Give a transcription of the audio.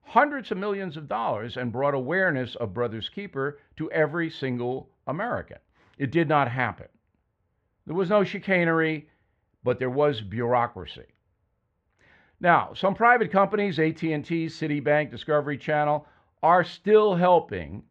Hundreds of millions of dollars and brought awareness of Brothers Keeper to every single American. It did not happen. There was no chicanery, but there was bureaucracy. Now, some private companies, AT and T, Citibank, Discovery Channel, are still helping,